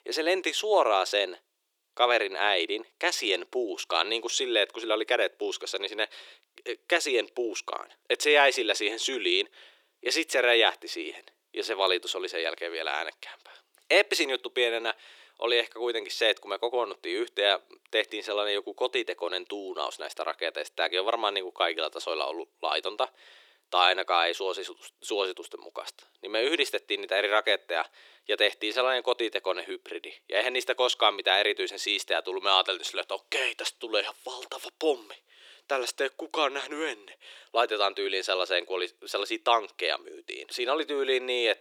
Ja se lenti suoraan sen kaverin äidin käsien puuskaan, niin kuin silleen, että kun sillä oli kädet puuskassa, niin sinne käsien puuskaan, että se jäi sillä siihen syliin, ja sitten se räjähti siihen, ja se valitus oli sen jälkeen vielä äänekkäämpää. Eppisin juttu pienenä oli ehkä kuitenkin se, että kun me kokoonnuttiin yhteen ja tehtiin sellainen joku kotitekoinen tuunaus näistä rakenteista, tääkin on varmaan niin kuin kaikilla tasoilla ollut laitonta, tai ainakaan ei suositusten mukaista, niin me yhdistettiin niitä eri raketteja, ja tehtiin sellainen kotitekoinen hybridi. Ja eihän niistä koskaan mitään erityisen siistejä tullut. Me ajateltiin sille, että okei, tästä tulee ihan valtava pommi. Tällaista ei kukaan nähnyt ennen. Laitetaan tyyliin sellaiseen, kun oli sellaisia tankkeja myytiin. Siinä oli tyyliin niin,